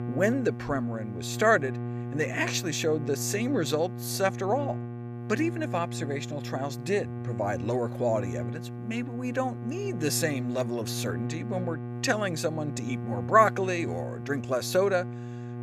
when the premarin was started, and they actually showed the same results after all. But even if observational trials did provide lower quality evidence, maybe we don't need the same level of certainty when we're telling someone to eat more broccoli or drink less soda